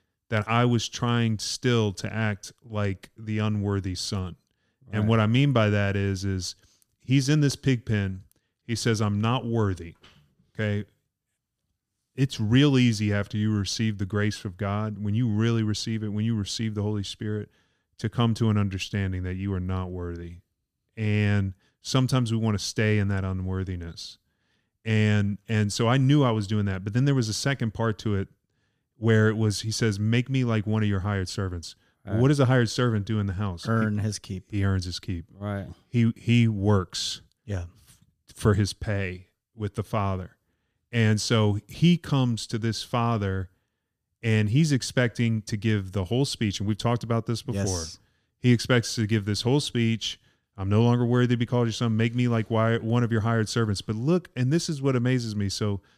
That I was trying still to act like the unworthy son. Right. And what I mean by that is is he's in this pig pen. He says, I'm not worthy. Okay. It's real easy after you receive the grace of God, when you really receive it, when you receive the Holy Spirit, to come to an understanding that you are not worthy. And sometimes we want to stay in that unworthiness. And and so I knew I was doing that. But then there was a second part to it. Where it was, he says, make me like one of your hired servants. Uh, what does a hired servant do in the house? Earn he, his keep. He earns his keep. Right. He he works yeah. for his pay with the father. And so he comes to this father and he's expecting to give the whole speech. And we've talked about this before. Yes. He expects to give this whole speech. I'm no longer worried they be called your son. Make me like one of your hired servants. But look, and this is what amazes me. So